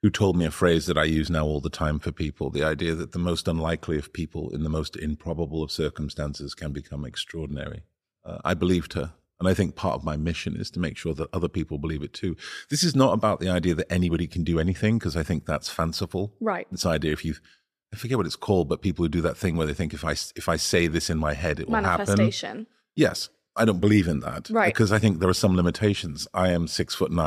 Who told me a phrase that I use now all the time for people? The idea that the most unlikely of people in the most improbable of circumstances can become extraordinary. Uh, I believed her. And I think part of my mission is to make sure that other people believe it too. This is not about the idea that anybody can do anything, because I think that's fanciful. Right. This idea, if you, I forget what it's called, but people who do that thing where they think if I, if I say this in my head, it will happen. Manifestation. Yes. I don't believe in that right. because I think there are some limitations. I am six foot